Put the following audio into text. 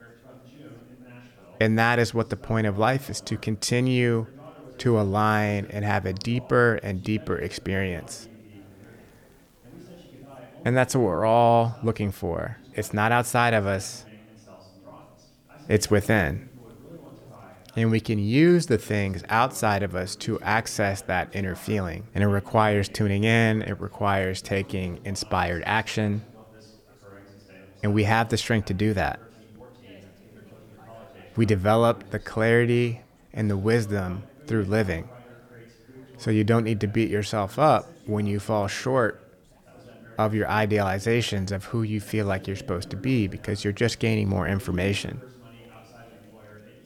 And that is what the point of life is to continue. To align and have a deeper and deeper experience. And that's what we're all looking for. It's not outside of us, it's within. And we can use the things outside of us to access that inner feeling. And it requires tuning in, it requires taking inspired action. And we have the strength to do that. We develop the clarity and the wisdom. Through living. So, you don't need to beat yourself up when you fall short of your idealizations of who you feel like you're supposed to be because you're just gaining more information.